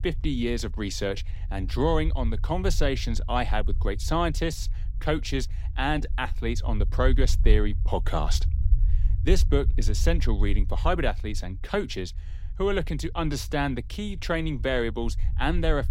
50 years of research and drawing on the conversations I had with great scientists, coaches, and athletes on the Progress Theory podcast. This book is essential reading for hybrid athletes and coaches who are looking to understand the key training variables and their